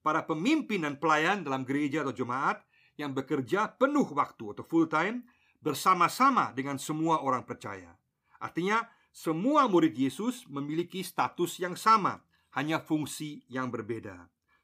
para pemimpin dan pelayan dalam gereja atau jemaat yang bekerja penuh waktu atau full time bersama-sama dengan semua orang percaya. Artinya, semua murid Yesus memiliki status yang sama. Hanya fungsi yang berbeda